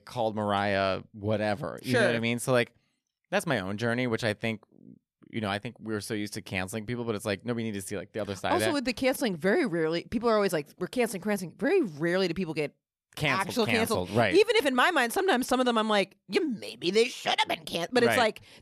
called Mariah. Whatever. You sure. know what I mean? So like, that's my own journey, which I think, you know, I think we're so used to canceling people, but it's like nobody needs to see like the other side. Also of Also, with the canceling, very rarely people are always like, we're canceling, canceling. Very rarely do people get. Canceled, actual canceled. canceled, right? Even if in my mind, sometimes some of them, I'm like, yeah, maybe they should have been canceled. But right. it's like